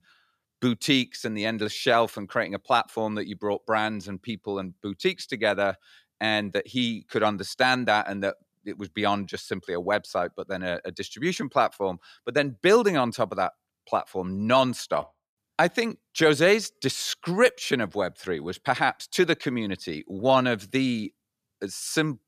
boutiques and the endless shelf and creating a platform that you brought brands and people and boutiques together and that he could understand that and that. It was beyond just simply a website, but then a, a distribution platform, but then building on top of that platform nonstop. I think Jose's description of Web3 was perhaps to the community one of the